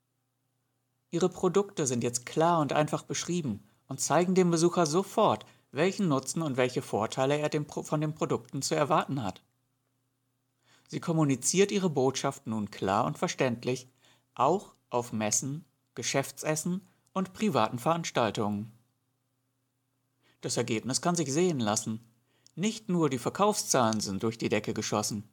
Ihre Produkte sind jetzt klar und einfach beschrieben und zeigen dem Besucher sofort, welchen Nutzen und welche Vorteile er dem Pro- von den Produkten zu erwarten hat. Sie kommuniziert ihre Botschaft nun klar und verständlich, auch auf Messen, Geschäftsessen und privaten Veranstaltungen. Das Ergebnis kann sich sehen lassen. Nicht nur die Verkaufszahlen sind durch die Decke geschossen.